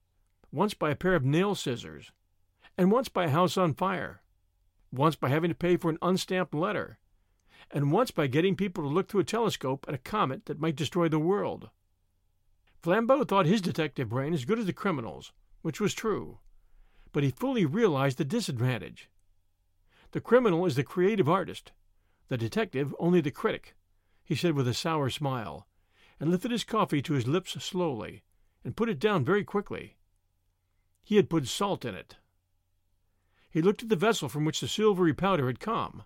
once by a pair of nail scissors, and once by a house on fire, once by having to pay for an unstamped letter, and once by getting people to look through a telescope at a comet that might destroy the world. Flambeau thought his detective brain as good as the criminal's, which was true, but he fully realized the disadvantage. "The criminal is the creative artist, the detective only the critic," he said with a sour smile, and lifted his coffee to his lips slowly, and put it down very quickly. He had put salt in it. He looked at the vessel from which the silvery powder had come.